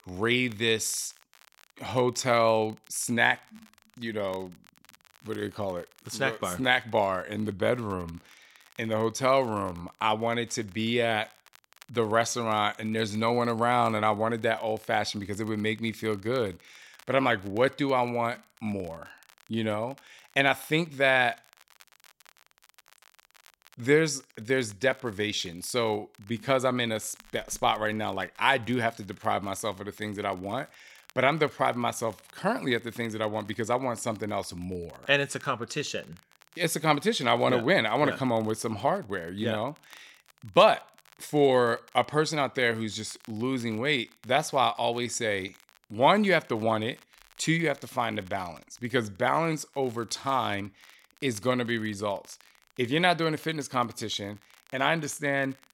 raid this hotel snack. You know what do you call it? The snack the bar. Snack bar in the bedroom, in the hotel room. I wanted to be at the restaurant and there's no one around, and I wanted that old fashioned because it would make me feel good. But I'm like, what do I want more? You know? And I think that there's there's deprivation so because i'm in a sp- spot right now like i do have to deprive myself of the things that i want but i'm depriving myself currently of the things that i want because i want something else more and it's a competition it's a competition i want to yeah. win i want to yeah. come on with some hardware you yeah. know but for a person out there who's just losing weight that's why i always say one you have to want it two you have to find a balance because balance over time is going to be results if you're not doing a fitness competition, and I understand